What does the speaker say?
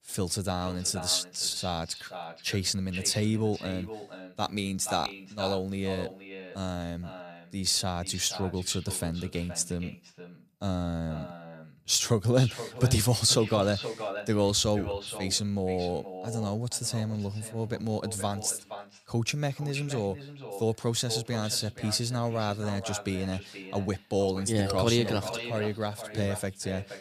filter down into the sides chasing them in the table, and that means that not only uh, um these sides who struggle to defend against them um struggling, but they've also got a they're also facing more I don't know, what's the term I'm looking for? A bit more advanced coaching mechanisms or thought processes behind set pieces now rather than just being a, a whip ball into yeah, the cross. Choreographed. choreographed perfect, yeah. yeah.